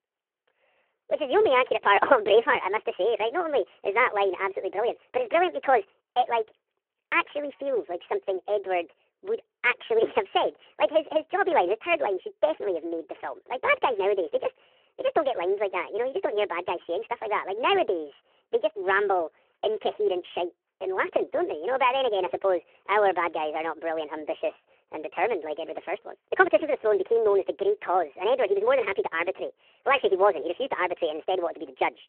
which is the only accurate part of Braveheart. I must say, right? Not only is that line absolutely brilliant, but it's brilliant because it like actually feels like something Edward would actually have said. Like his his jobby line, his third line should definitely have made the film. Like bad guys nowadays, they just they just don't get lines like that. You know, you just don't hear bad guys saying stuff like that. Like nowadays they just ramble incoherent shite in Latin, don't they? You know, but then again I suppose our bad guys are not brilliant, ambitious and determined like Edward I was. The competition for the throne became known as the Great Cause, and Edward he was more than happy to arbitrate. Well actually he wasn't. He refused to arbitrate and instead wanted to be the judge.